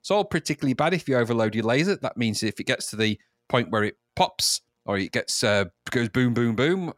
all particularly bad if you overload your laser. That means if it gets to the point where it pops, or it gets uh, goes boom, boom, boom,